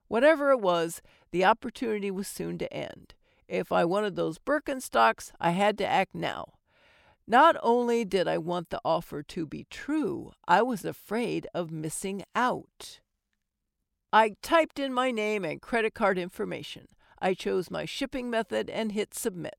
Whatever it was, the opportunity was soon to end. If I wanted those Birkenstocks, I had to act now. Not only did I want the offer to be true, I was afraid of missing out. I typed in my name and credit card information. I chose my shipping method and hit